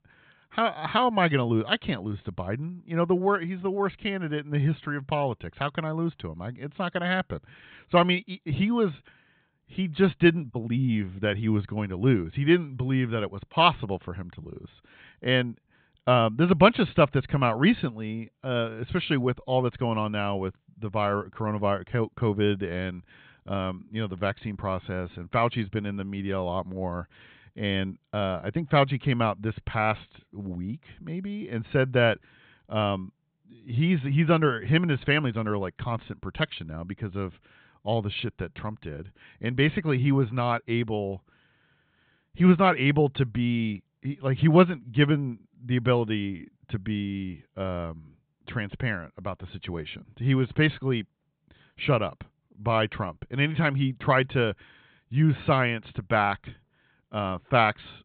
how, how am I going to lose? I can't lose to Biden. You know, the word he's the worst candidate in the history of politics. How can I lose to him? I, it's not going to happen. So, I mean, he, he was, he just didn't believe that he was going to lose. He didn't believe that it was possible for him to lose. And uh, there's a bunch of stuff that's come out recently, uh, especially with all that's going on now with the virus, coronavirus, COVID and, um, you know, the vaccine process and Fauci has been in the media a lot more. And, uh, I think Fauci came out this past week maybe, and said that, um, he's, he's under him and his family's under like constant protection now because of all the shit that Trump did. And basically he was not able, he was not able to be he, like, he wasn't given the ability to be, um, transparent about the situation. He was basically shut up by Trump. And anytime he tried to use science to back uh, facts